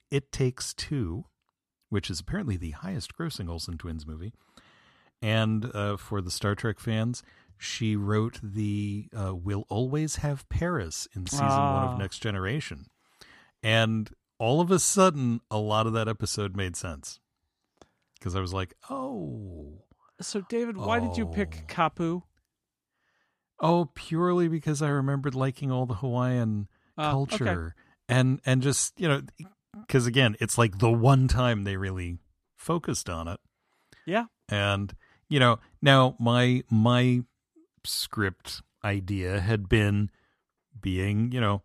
It takes two. Which is apparently the highest grossing Olsen Twins movie. And uh, for the Star Trek fans, she wrote The uh, We'll Always Have Paris in season uh. one of Next Generation. And all of a sudden, a lot of that episode made sense. Because I was like, oh. So, David, oh, why did you pick Kapu? Oh, purely because I remembered liking all the Hawaiian uh, culture okay. and, and just, you know. It, because again it's like the one time they really focused on it yeah and you know now my my script idea had been being you know